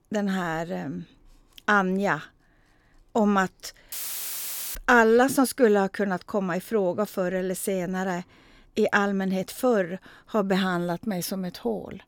den här eh, Anja, om att att alla som skulle ha kunnat komma i fråga förr eller senare i allmänhet förr, har behandlat mig som ett hål.